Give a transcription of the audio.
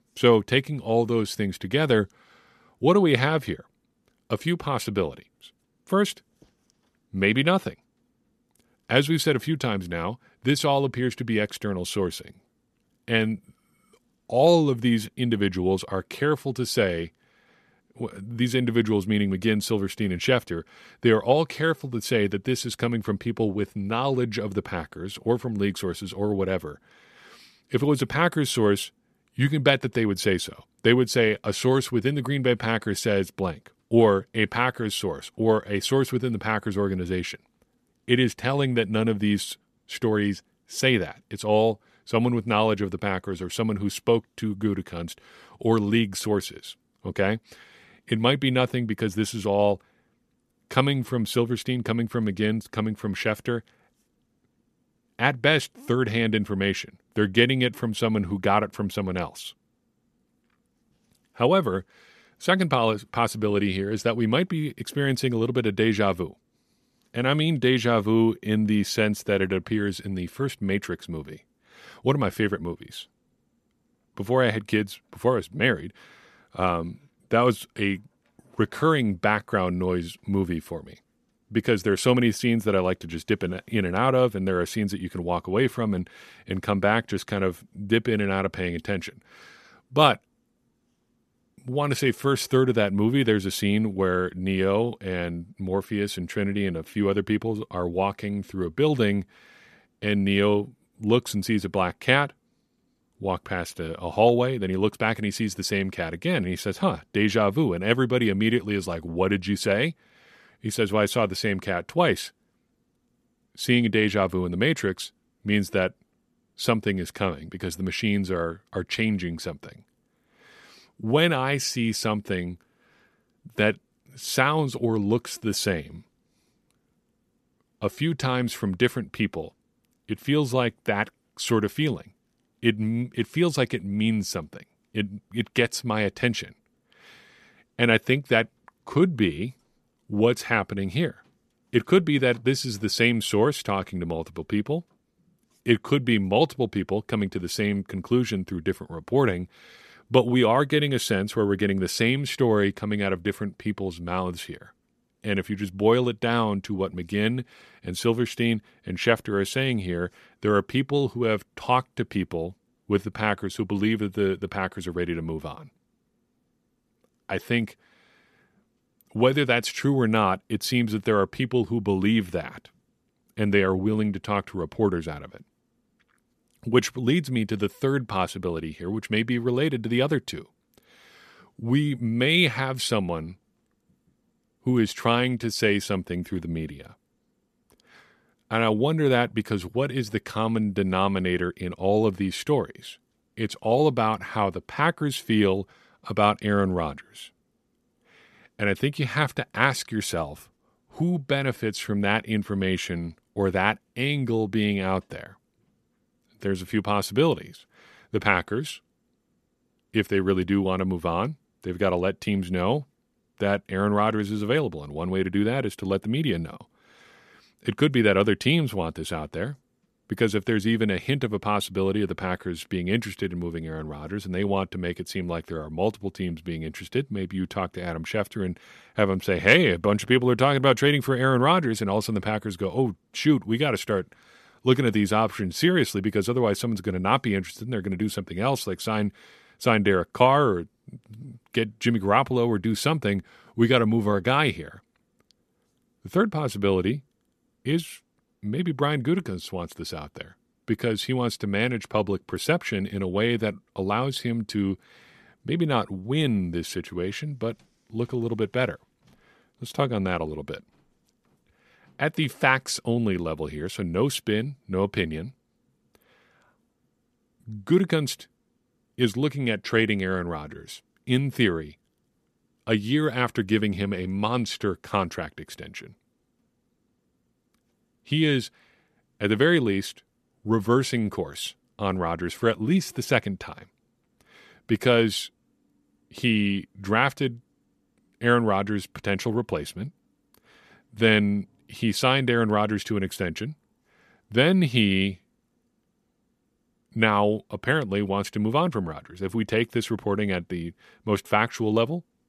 So taking all those things together, what do we have here? A few possibilities. First, maybe nothing. As we've said a few times now, this all appears to be external sourcing. And all of these individuals are careful to say, these individuals, meaning McGinn, Silverstein, and Schefter, they are all careful to say that this is coming from people with knowledge of the Packers or from league sources or whatever. If it was a Packers source, you can bet that they would say so. They would say, a source within the Green Bay Packers says blank, or a Packers source, or a source within the Packers organization. It is telling that none of these stories say that. It's all someone with knowledge of the Packers or someone who spoke to Gudekunst or league sources. Okay. It might be nothing because this is all coming from Silverstein, coming from McGinn's, coming from Schefter. At best, third hand information. They're getting it from someone who got it from someone else. However, second poss- possibility here is that we might be experiencing a little bit of deja vu. And I mean déjà vu in the sense that it appears in the first Matrix movie, one of my favorite movies. Before I had kids, before I was married, um, that was a recurring background noise movie for me, because there are so many scenes that I like to just dip in, in and out of, and there are scenes that you can walk away from and and come back, just kind of dip in and out of paying attention. But want to say first third of that movie there's a scene where neo and morpheus and trinity and a few other people are walking through a building and neo looks and sees a black cat walk past a, a hallway then he looks back and he sees the same cat again and he says huh deja vu and everybody immediately is like what did you say he says well i saw the same cat twice seeing a deja vu in the matrix means that something is coming because the machines are are changing something when I see something that sounds or looks the same a few times from different people, it feels like that sort of feeling. It, it feels like it means something, it, it gets my attention. And I think that could be what's happening here. It could be that this is the same source talking to multiple people, it could be multiple people coming to the same conclusion through different reporting. But we are getting a sense where we're getting the same story coming out of different people's mouths here. And if you just boil it down to what McGinn and Silverstein and Schefter are saying here, there are people who have talked to people with the Packers who believe that the, the Packers are ready to move on. I think whether that's true or not, it seems that there are people who believe that and they are willing to talk to reporters out of it. Which leads me to the third possibility here, which may be related to the other two. We may have someone who is trying to say something through the media. And I wonder that because what is the common denominator in all of these stories? It's all about how the Packers feel about Aaron Rodgers. And I think you have to ask yourself who benefits from that information or that angle being out there? There's a few possibilities. The Packers, if they really do want to move on, they've got to let teams know that Aaron Rodgers is available. And one way to do that is to let the media know. It could be that other teams want this out there because if there's even a hint of a possibility of the Packers being interested in moving Aaron Rodgers and they want to make it seem like there are multiple teams being interested, maybe you talk to Adam Schefter and have him say, hey, a bunch of people are talking about trading for Aaron Rodgers. And all of a sudden the Packers go, oh, shoot, we got to start looking at these options seriously because otherwise someone's going to not be interested and they're going to do something else like sign sign Derek Carr or get Jimmy Garoppolo or do something. We got to move our guy here. The third possibility is maybe Brian Gutekunst wants this out there because he wants to manage public perception in a way that allows him to maybe not win this situation, but look a little bit better. Let's talk on that a little bit. At the facts only level here, so no spin, no opinion, Gudekunst is looking at trading Aaron Rodgers, in theory, a year after giving him a monster contract extension. He is, at the very least, reversing course on Rodgers for at least the second time because he drafted Aaron Rodgers' potential replacement, then he signed Aaron Rodgers to an extension. Then he now apparently wants to move on from Rodgers. If we take this reporting at the most factual level,